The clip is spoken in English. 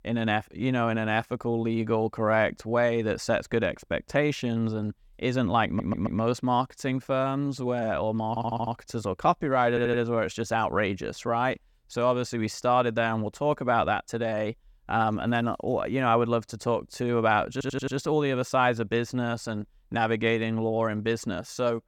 In an, you know in an ethical, legal, correct way that sets good expectations and isn't like most marketing firms where or marketers or copywriters where it's just outrageous, right? So obviously we started there and we'll talk about that today. Um, and then you know I would love to talk too about just all the other sides of business and navigating law and business. So